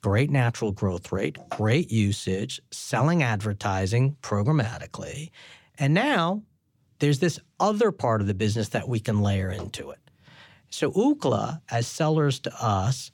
Great natural growth rate, great usage, selling advertising programmatically, and now there's this other part of the business that we can layer into it. So Ookla, as sellers to us,